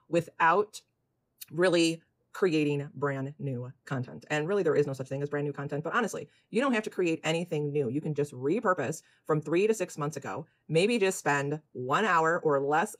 without really creating brand new Content and really, there is no such thing as brand new content. But honestly, you don't have to create anything new, you can just repurpose from three to six months ago. Maybe just spend one hour or less